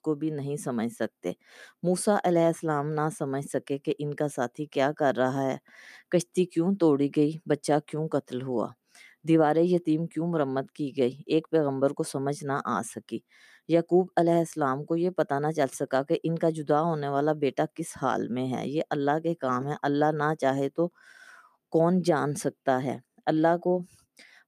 کو بھی نہیں سمجھ سکتے موسیٰ علیہ السلام نہ سمجھ سکے کہ ان کا ساتھی کیا کر رہا ہے کشتی کیوں کیوں توڑی گئی بچہ قتل ہوا یتیم کیوں مرمت کی گئی ایک پیغمبر کو سمجھ نہ آ سکی یعقوب علیہ السلام کو یہ پتا نہ چل سکا کہ ان کا جدا ہونے والا بیٹا کس حال میں ہے یہ اللہ کے کام ہے اللہ نہ چاہے تو کون جان سکتا ہے اللہ کو